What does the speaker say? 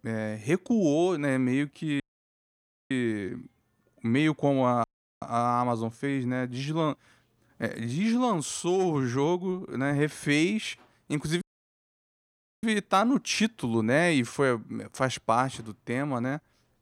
é, recuou, né? Meio que. Meio como a, a Amazon fez, né? De é, deslançou o jogo, né, refez. Inclusive, tá no título, né? E foi, faz parte do tema, né?